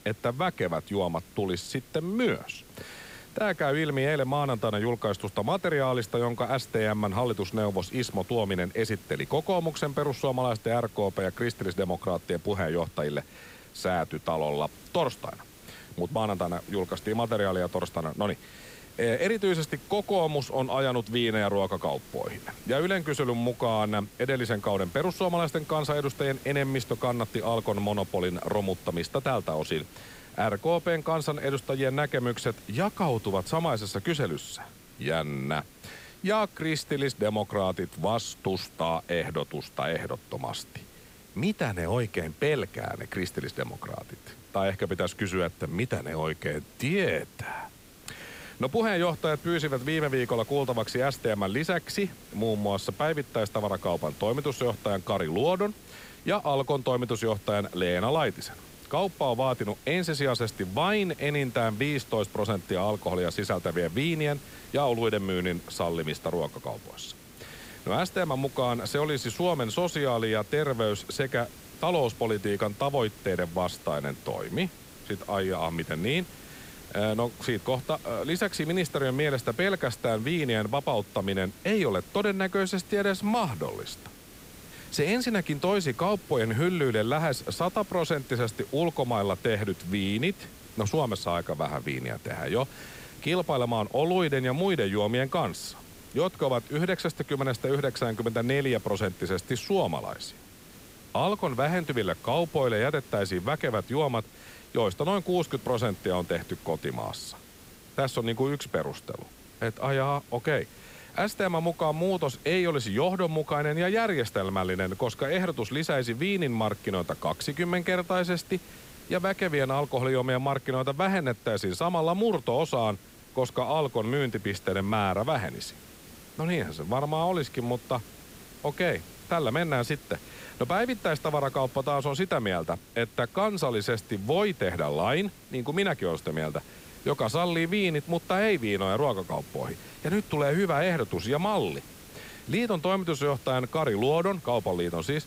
että väkevät juomat tulisi sitten myös. Tämä käy ilmi eilen maanantaina julkaistusta materiaalista, jonka STM hallitusneuvos Ismo Tuominen esitteli kokoomuksen perussuomalaisten RKP ja kristillisdemokraattien puheenjohtajille säätytalolla torstaina. Mutta maanantaina julkaistiin materiaalia torstaina, no niin. Erityisesti kokoomus on ajanut viine- ja ruokakauppoihin. Ja Ylen kyselyn mukaan edellisen kauden perussuomalaisten kansanedustajien enemmistö kannatti alkon monopolin romuttamista tältä osin. RKPn kansanedustajien näkemykset jakautuvat samaisessa kyselyssä. Jännä. Ja kristillisdemokraatit vastustaa ehdotusta ehdottomasti mitä ne oikein pelkää ne kristillisdemokraatit? Tai ehkä pitäisi kysyä, että mitä ne oikein tietää? No puheenjohtajat pyysivät viime viikolla kuultavaksi STM lisäksi muun muassa päivittäistavarakaupan toimitusjohtajan Kari Luodon ja Alkon toimitusjohtajan Leena Laitisen kauppa on vaatinut ensisijaisesti vain enintään 15 prosenttia alkoholia sisältävien viinien ja oluiden myynnin sallimista ruokakaupoissa. No STM mukaan se olisi Suomen sosiaali- ja terveys- sekä talouspolitiikan tavoitteiden vastainen toimi. Sitten ai ja, miten niin. No siitä kohta. Lisäksi ministeriön mielestä pelkästään viinien vapauttaminen ei ole todennäköisesti edes mahdollista. Se ensinnäkin toisi kauppojen hyllyille lähes sataprosenttisesti ulkomailla tehdyt viinit. No Suomessa aika vähän viiniä tehdään jo. Kilpailemaan oluiden ja muiden juomien kanssa, jotka ovat 90-94 prosenttisesti suomalaisia. Alkon vähentyville kaupoille jätettäisiin väkevät juomat, joista noin 60 prosenttia on tehty kotimaassa. Tässä on niin kuin yksi perustelu. Et ajaa? Okei. Okay. STM mukaan muutos ei olisi johdonmukainen ja järjestelmällinen, koska ehdotus lisäisi viinin markkinoita 20-kertaisesti ja väkevien alkoholijuomien markkinoita vähennettäisiin samalla murtoosaan, koska alkon myyntipisteiden määrä vähenisi. No niinhän se varmaan olisikin, mutta okei. Okay tällä mennään sitten. No päivittäistavarakauppa taas on sitä mieltä, että kansallisesti voi tehdä lain, niin kuin minäkin olen sitä mieltä, joka sallii viinit, mutta ei viinoja ruokakauppoihin. Ja nyt tulee hyvä ehdotus ja malli. Liiton toimitusjohtajan Kari Luodon, kaupanliiton siis,